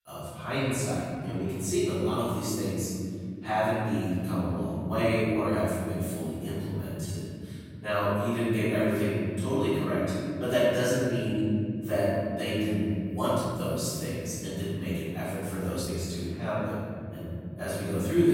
of hindsight. And we can see that a lot of these things have indeed come a long way or have been fully implemented. Now, he didn't get everything totally correct, but that doesn't mean that they didn't want those things and didn't make an effort for those things to happen. And as we go through